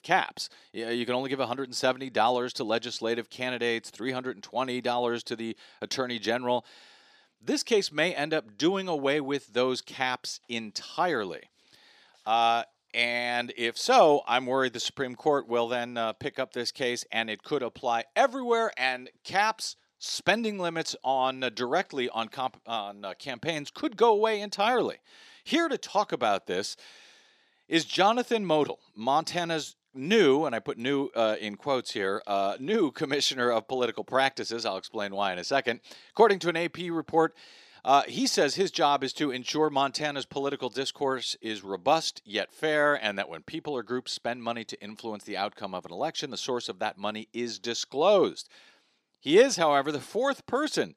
caps. You, know, you can only give $170 to legislative candidates, $320 to the Attorney General. This case may end up doing away with those caps entirely. Uh, and if so, I'm worried the Supreme Court will then uh, pick up this case and it could apply everywhere, and caps. Spending limits on uh, directly on, comp- on uh, campaigns could go away entirely. Here to talk about this is Jonathan Model, Montana's new, and I put new uh, in quotes here, uh, new commissioner of political practices. I'll explain why in a second. According to an AP report, uh, he says his job is to ensure Montana's political discourse is robust yet fair, and that when people or groups spend money to influence the outcome of an election, the source of that money is disclosed. He is, however, the fourth person